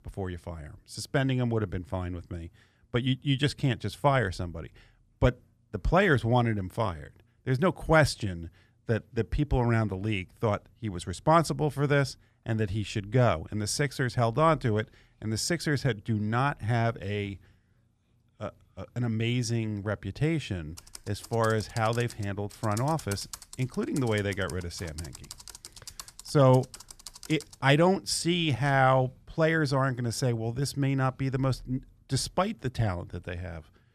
before you fire him. Suspending him would have been fine with me, but you you just can't just fire somebody. But the players wanted him fired. There's no question that the people around the league thought he was responsible for this, and that he should go, and the Sixers held on to it, and the Sixers had, do not have a, a, a an amazing reputation as far as how they've handled front office, including the way they got rid of Sam Hinkie. So, it, I don't see how players aren't going to say, well, this may not be the most, despite the talent that they have.